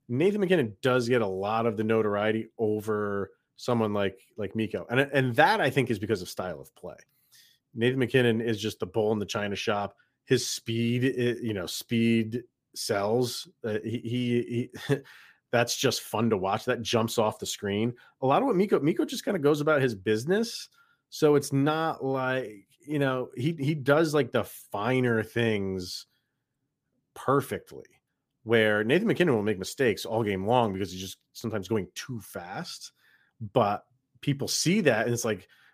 nathan mckinnon does get a lot of the notoriety over someone like like miko and, and that i think is because of style of play nathan mckinnon is just the bull in the china shop his speed you know speed sells he, he, he, that's just fun to watch that jumps off the screen a lot of what miko miko just kind of goes about his business so it's not like you know, he, he does like the finer things perfectly where Nathan McKinnon will make mistakes all game long because he's just sometimes going too fast, but people see that. And it's like,